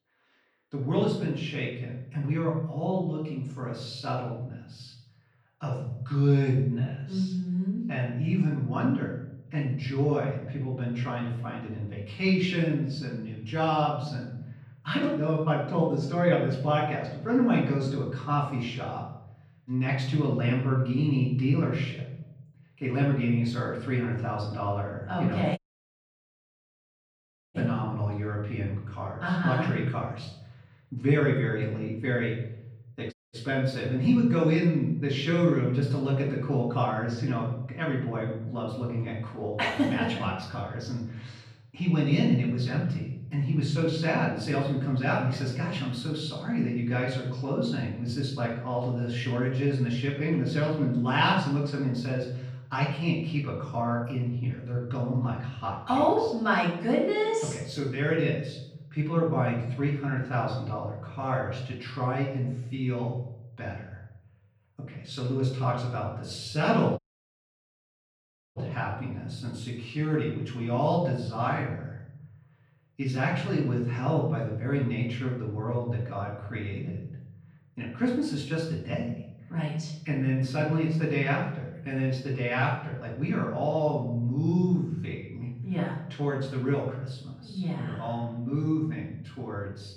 The world has been shaken, and we are all looking for a settledness of goodness mm-hmm. and even wonder. And joy, and people have been trying to find it in vacations and new jobs, and I don't know if I've told the story on this podcast, a friend of mine goes to a coffee shop next to a Lamborghini dealership. Okay, Lamborghinis are $300,000, okay. you know, phenomenal European cars, uh-huh. luxury cars, very, very elite, very expensive, and he would go in the showroom just to look at the cool cars, you know, every boy loves looking at cool, like, matchbox cars, and... He went in and it was empty, and he was so sad. And the salesman comes out and he says, "Gosh, I'm so sorry that you guys are closing." Was this like all of the shortages and the shipping? And the salesman laughs and looks at me and says, "I can't keep a car in here. They're going like hot. Cakes. Oh my goodness! Okay, so there it is. People are buying three hundred thousand dollar cars to try and feel better. Okay, so Lewis talks about the settled happiness and security which we all desire. Is actually withheld by the very nature of the world that God created. You know, Christmas is just a day. Right. And then suddenly it's the day after. And then it's the day after. Like we are all moving yeah. towards the real Christmas. Yeah. We're all moving towards